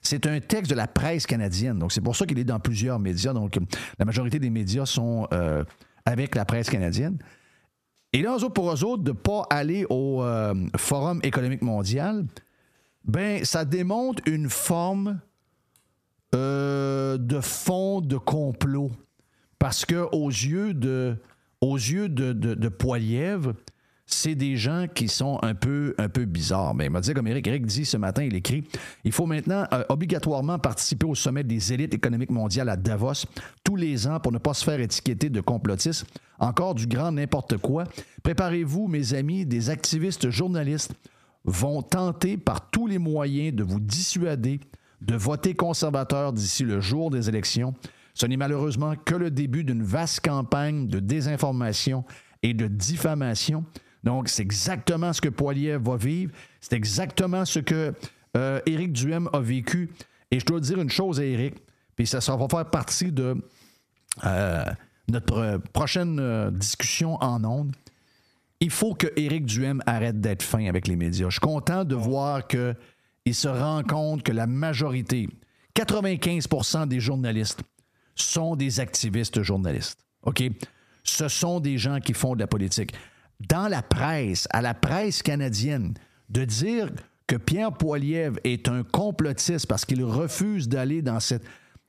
C'est un texte de la presse canadienne. Donc, c'est pour ça qu'il est dans plusieurs médias. Donc, la majorité des médias sont euh, avec la presse canadienne. Et là, aux pour eux autres, de ne pas aller au euh, Forum économique mondial, bien, ça démontre une forme euh, de fond de complot. Parce que, aux yeux de, de, de, de Poilievre, c'est des gens qui sont un peu, un peu bizarres, mais il dit, comme Eric Rick dit ce matin, il écrit, il faut maintenant euh, obligatoirement participer au sommet des élites économiques mondiales à Davos tous les ans pour ne pas se faire étiqueter de complotiste. Encore du grand n'importe quoi, préparez-vous, mes amis, des activistes journalistes vont tenter par tous les moyens de vous dissuader de voter conservateur d'ici le jour des élections. Ce n'est malheureusement que le début d'une vaste campagne de désinformation et de diffamation. Donc, c'est exactement ce que Poilier va vivre, c'est exactement ce que Éric euh, Duhem a vécu. Et je dois te dire une chose à Éric, puis ça, ça va faire partie de euh, notre prochaine discussion en ondes. Il faut que eric duhem arrête d'être fin avec les médias. Je suis content de voir qu'il se rend compte que la majorité, 95 des journalistes sont des activistes journalistes. OK? Ce sont des gens qui font de la politique dans la presse, à la presse canadienne, de dire que Pierre Poiliève est un complotiste parce qu'il refuse d'aller dans cette